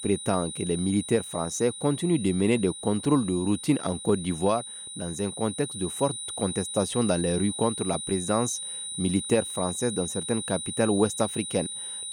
que les militaires français continuent de mener des contrôles de routine en Côte d'Ivoire dans un contexte de forte contestation dans les rues contre la présence militaire française dans certaines capitales ouest-africaines.